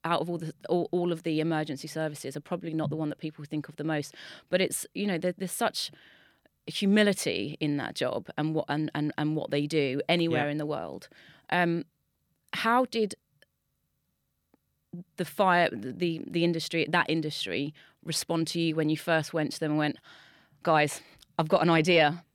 out of all the all, all of the emergency services are probably not the one that people think of the most. But it's you know, there, there's such humility in that job and what and and, and what they do anywhere yeah. in the world. Um, how did the fire the the industry that industry respond to you when you first went to them and went guys i've got an idea